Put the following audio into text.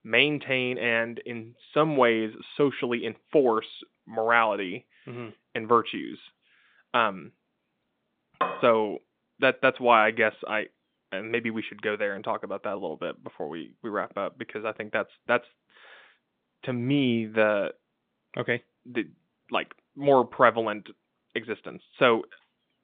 maintain and in some ways socially enforce morality mm-hmm. and virtues. Um, so that that's why I guess i and maybe we should go there and talk about that a little bit before we we wrap up because I think that's that's to me the okay the like more prevalent existence so